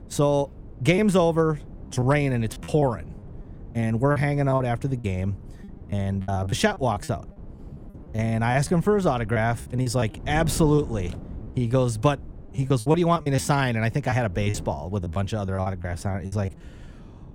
So game's over. It's raining. It's pouring, and we're hanging out after the game. And uh, Bichette walks out, and I ask him for his autograph, and he's like, "Absolutely." He goes, "But." He goes, What do you want me to sign? And I think I had a baseball with a bunch of other autographs on it. He's like,